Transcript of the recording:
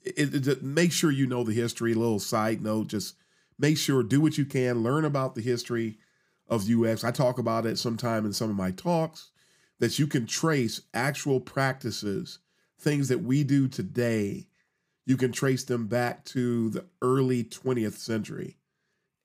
it, it, it, make sure you know the history, A little side note, just make sure, do what you can, learn about the history of UX. I talk about it sometime in some of my talks that you can trace actual practices, things that we do today, you can trace them back to the early 20th century.